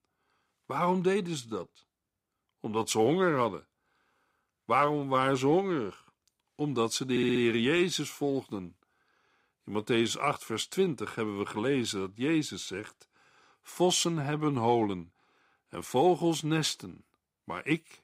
Waarom deden ze dat? Omdat ze honger hadden. Waarom waren ze hongerig? Omdat ze de Heer Jezus volgden. In Matthäus 8, vers 20 hebben we gelezen dat Jezus zegt: Vossen hebben holen en vogels nesten. Maar ik